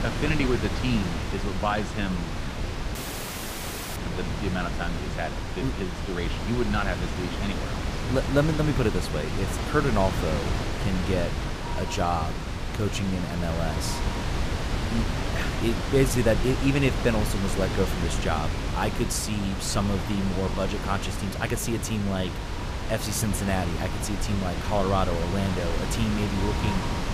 affinity with the team is what buys him had for the the amount of time that he's had it. The, his duration, he would not have this leash anywhere else. Let, let me let me put it this way: If Curtin Alto can get a job coaching in MLS, he, it basically that it, even if Ben Olsen was let go from this job, I could see some of the more budget conscious teams. I could see a team like. FC Cincinnati. I could see a team like Colorado, Orlando, a team maybe looking